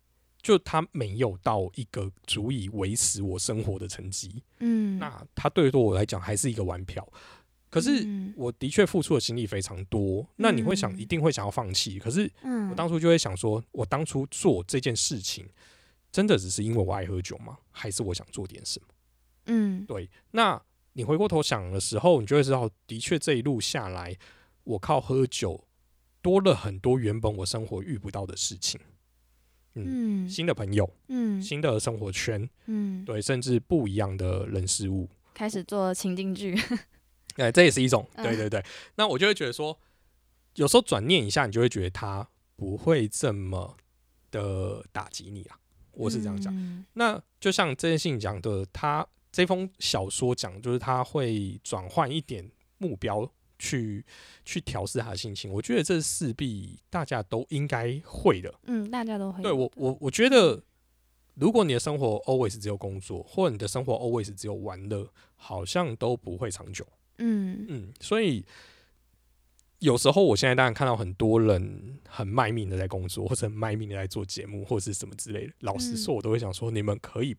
就他没有到一个足以维持我生活的成绩，嗯，那他对于我来讲还是一个玩票。可是我的确付出的心力非常多、嗯，那你会想、嗯、一定会想要放弃。可是我当初就会想说、嗯，我当初做这件事情，真的只是因为我爱喝酒吗？还是我想做点什么？嗯，对。那你回过头想的时候，你就会知道，的确这一路下来，我靠喝酒多了很多原本我生活遇不到的事情。嗯,嗯，新的朋友，嗯，新的生活圈，嗯，对，甚至不一样的人事物，开始做情境剧，哎 、欸，这也是一种，对对对、呃。那我就会觉得说，有时候转念一下，你就会觉得他不会这么的打击你啊。我是这样讲、嗯。那就像真信讲的，他这封小说讲，就是他会转换一点目标。去去调试他的心情，我觉得这势必大家都应该会的。嗯，大家都会。对我我我觉得，如果你的生活 always 只有工作，或者你的生活 always 只有玩乐，好像都不会长久。嗯嗯，所以有时候我现在当然看到很多人很卖命的在工作，或者很卖命的在做节目，或者是什么之类的。老实说，我都会想说，你们可以